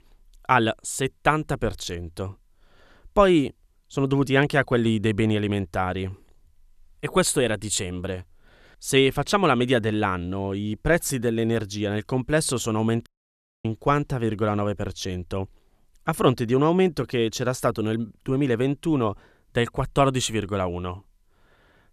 al 70% poi sono dovuti anche a quelli dei beni alimentari. E questo era dicembre. Se facciamo la media dell'anno, i prezzi dell'energia nel complesso sono aumentati 50,9%, a fronte di un aumento che c'era stato nel 2021 del